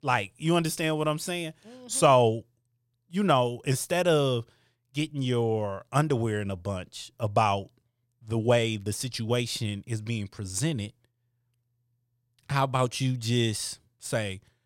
like you understand what i'm saying mm-hmm. so you know instead of getting your underwear in a bunch about the way the situation is being presented how about you just say